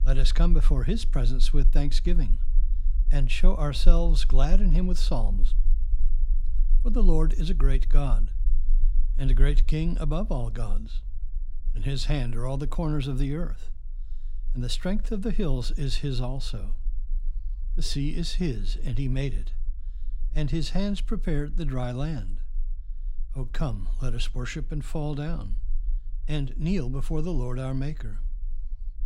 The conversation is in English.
Let us come before his presence with thanksgiving, and show ourselves glad in him with psalms. For the Lord is a great God, and a great king above all gods. In his hand are all the corners of the earth, and the strength of the hills is his also. The sea is his, and he made it, and his hands prepared the dry land. O come, let us worship and fall down, and kneel before the Lord our Maker.